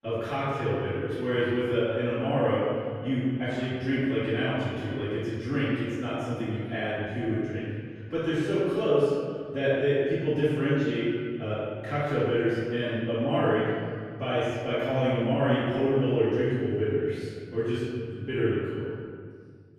of cocktail bitters. Whereas with a, an Amaro, you actually drink like an ounce or two like it's a drink it's not something you add to a drink but they're so close that, that people differentiate uh, cocktail bitters and amari by, by calling amari potable or drinkable bitters or just bitter liqueur